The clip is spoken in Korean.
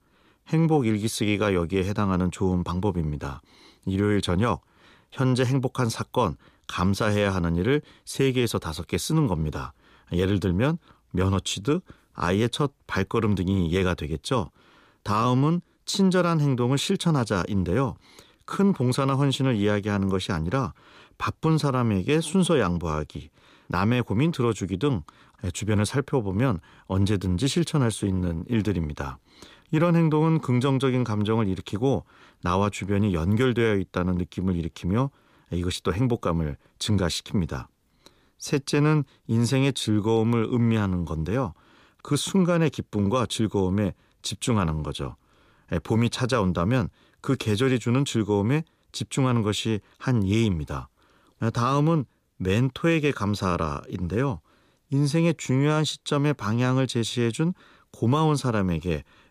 행복 일기 쓰기가 여기에 해당하는 좋은 방법입니다. 일요일 저녁, 현재 행복한 사건, 감사해야 하는 일을 세개에서 다섯 개 쓰는 겁니다. 예를 들면, 면허 취득, 아이의 첫 발걸음 등이 예가 되겠죠. 다음은, 친절한 행동을 실천하자인데요. 큰 봉사나 헌신을 이야기하는 것이 아니라, 바쁜 사람에게 순서 양보하기, 남의 고민 들어주기 등 주변을 살펴보면 언제든지 실천할 수 있는 일들입니다. 이런 행동은 긍정적인 감정을 일으키고 나와 주변이 연결되어 있다는 느낌을 일으키며 이것이 또 행복감을 증가시킵니다. 셋째는 인생의 즐거움을 음미하는 건데요. 그 순간의 기쁨과 즐거움에 집중하는 거죠. 봄이 찾아온다면 그 계절이 주는 즐거움에 집중하는 것이 한 예입니다. 다음은 멘토에게 감사하라 인데요. 인생의 중요한 시점의 방향을 제시해준 고마운 사람에게